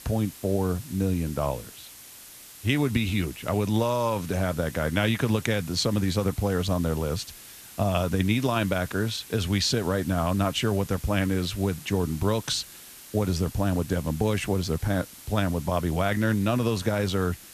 $28.4 million. He would be huge. I would love to have that guy. Now you could look at the, some of these other players on their list. Uh, they need linebackers as we sit right now. Not sure what their plan is with Jordan Brooks. What is their plan with Devin Bush? What is their pa- plan with Bobby Wagner? None of those guys are